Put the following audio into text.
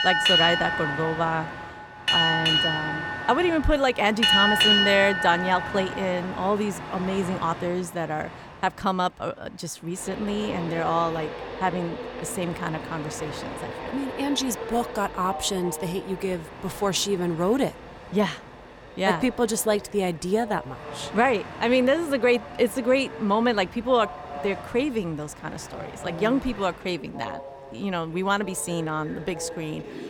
like Soraida Cordova, and um, I would even put like Angie Thomas in there, Danielle Clayton, all these amazing authors that are have come up just recently, and they're all like having the same kind of conversations. I feel. I mean, Angie's book got optioned, The Hate You Give, before she even wrote it. Yeah. Yeah, like people just liked the idea that much, right? I mean, this is a great—it's a great moment. Like people are—they're craving those kind of stories. Like mm-hmm. young people are craving that. You know, we want to be seen on the big screen;